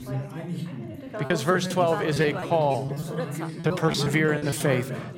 Because verse 12 is a call to persevere in the faith,